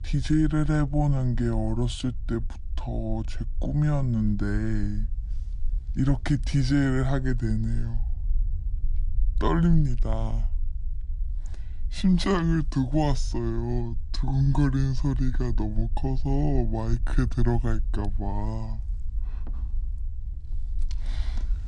DJ를 해보는 게 어렸을 때부터 제 꿈이었는데, 이렇게 DJ를 하게 되네요. 떨립니다. 심장을 두고 왔어요. 두근거리는 소리가 너무 커서 마이크에 들어갈까봐.